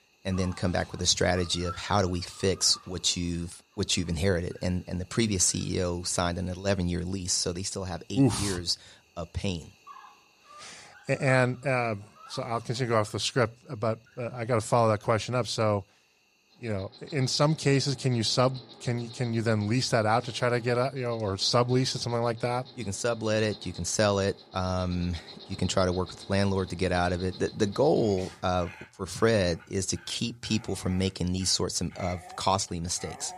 and then come back with a strategy of how do we fix what you've what you've inherited. And and the previous CEO signed an eleven year lease, so they still have eight Oof. years of pain. And uh, so I'll continue to go off the script, but uh, I got to follow that question up. So. You know, in some cases, can you sub? Can you can you then lease that out to try to get out? You know, or sublease it, something like that. You can sublet it. You can sell it. Um, you can try to work with the landlord to get out of it. The, the goal, uh, for Fred is to keep people from making these sorts of costly mistakes.